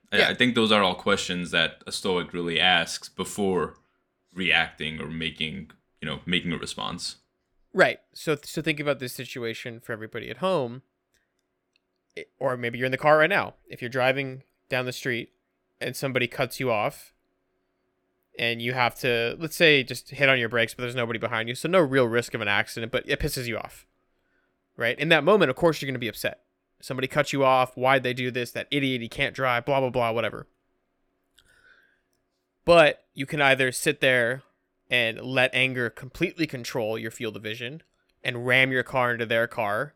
I, I think those are all questions that a stoic really asks before reacting or making you know making a response right so so think about this situation for everybody at home it, or maybe you're in the car right now if you're driving down the street and somebody cuts you off and you have to let's say just hit on your brakes, but there's nobody behind you, so no real risk of an accident, but it pisses you off. Right? In that moment, of course you're gonna be upset. Somebody cuts you off, why'd they do this? That idiot, he can't drive, blah, blah, blah, whatever. But you can either sit there and let anger completely control your field of vision and ram your car into their car,